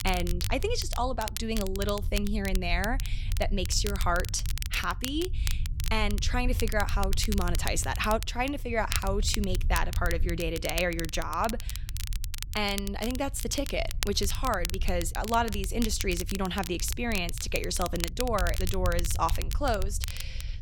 And I think it's just all about doing a little thing here and there that makes your heart happy and trying to figure out how to monetize that. How trying to figure out how to make that a part of your day-to-day or your job and i think that's the ticket which is hard because a lot of these industries if you don't have the experience to get yourself in the door the door is often closed